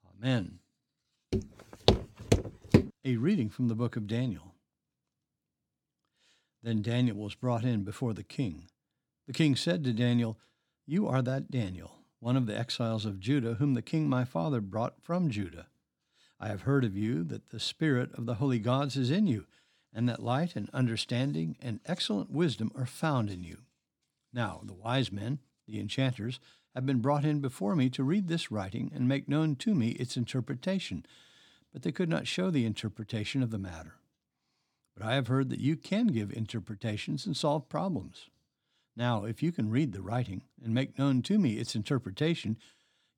Amen. A reading from the Book of Daniel. Then Daniel was brought in before the king. The king said to Daniel, You are that Daniel, one of the exiles of Judah, whom the king my father brought from Judah. I have heard of you that the Spirit of the holy gods is in you and that light and understanding and excellent wisdom are found in you. Now, the wise men, the enchanters, have been brought in before me to read this writing and make known to me its interpretation, but they could not show the interpretation of the matter. But I have heard that you can give interpretations and solve problems. Now, if you can read the writing and make known to me its interpretation,